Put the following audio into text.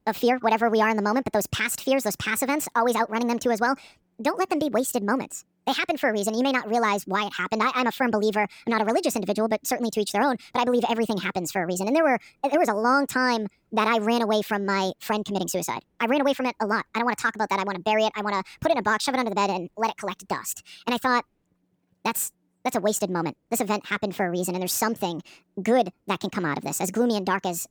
of fear whatever we are in the moment, but those past fears, those past events always outrunning them too as well. Don't let them be wasted moments. They happen for a reason. You may not realize why it happened. I, I'm a firm believer. I'm not a religious individual, but certainly to each their own. But I believe everything happens for a reason. And there were there was a long time that I ran away from my friend committing suicide. I ran away from it a lot. I don't want to talk about that. I want to bury it. I want to put it in a box, shove it under the bed, and let it collect dust. And I thought that's that's a wasted moment. This event happened for a reason, and there's something. Good that can come out of this as gloomy and dark as